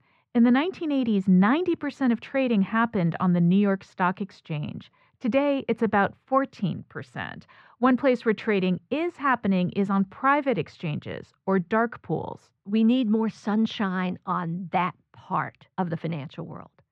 In the 1980s, 90% of trading happened on the New York Stock Exchange. Today, it's about 14%. One place where trading is happening is on private exchanges or dark pools. We need more sunshine on that part of the financial world.